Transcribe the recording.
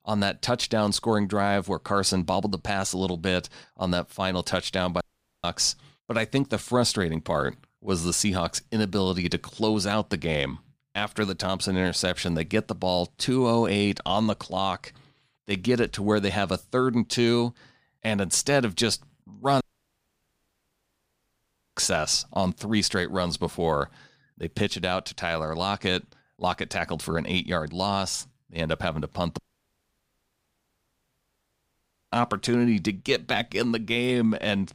on that touchdown scoring drive where Carson bobbled the pass a little bit on that final touchdown by Seahawks. But I think the frustrating part was the Seahawks' inability to close out the game. After the Thompson interception, they get the ball two oh eight on the clock. They get it to where they have a third and two. And instead of just running success on three straight runs before, they pitch it out to Tyler Lockett. Lockett tackled for an eight yard loss. They end up having to punt the opportunity to get back in the game and